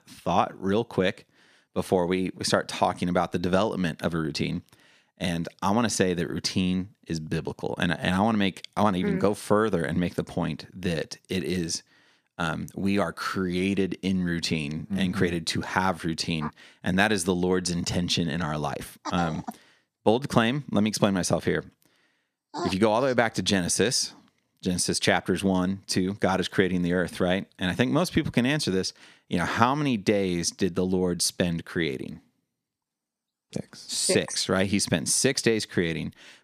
thought real quick before we, we start talking about the development of a routine and i want to say that routine is biblical and, and i want to make i want to even mm. go further and make the point that it is um, we are created in routine mm-hmm. and created to have routine and that is the lord's intention in our life um, bold claim let me explain myself here if you go all the way back to genesis genesis chapters one two god is creating the earth right and i think most people can answer this you know how many days did the lord spend creating Six. Six, six right he spent 6 days creating